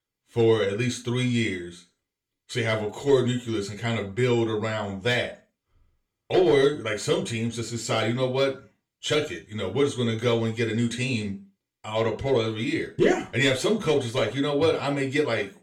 for at least three years, so you have a core nucleus and kind of build around that. Or like some teams just decide, you know what, chuck it. You know, we're just going to go and get a new team out of portal every year. Yeah, and you have some coaches like, you know what, I may get like